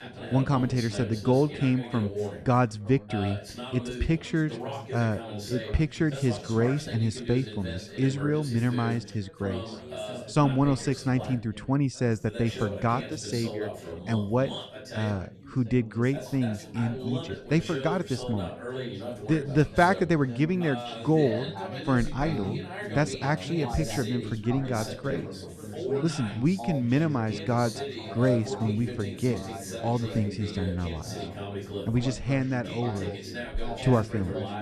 One commentator said the gold came from God's victory. It's pictured, uh, it pictured his grace and his faithfulness. Israel minimized his grace. Psalm 106, 19 through 20 says that they forgot the Savior and what uh, who did great things in Egypt. They forgot at this moment. The, the fact that they were giving their gold for an idol, that's actually a picture of them forgetting God's grace. Listen, we can minimize God's grace when we forget all the things he's done in our lives. And we just hand that over to our feelings.